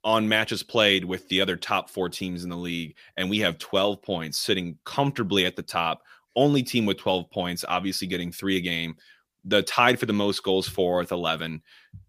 on matches played with the other top four teams in the league, and we have 12 points sitting comfortably at the top. Only team with 12 points, obviously getting three a game. The tied for the most goals, fourth, 11,